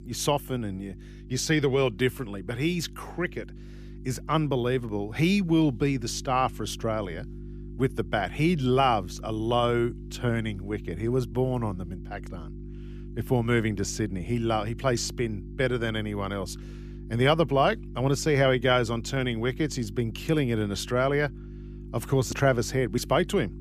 You soften and you—you you see the world differently. But he's cricket, is unbelievable. He will be the star for Australia, with the bat. He loves a low turning wicket. He was born on them in Pakistan, before moving to Sydney. He lo- he plays spin better than anyone else. And the other bloke, I want to see how he goes on turning wickets. He's been killing it in Australia. Of course, Travis Head. We spoke to him,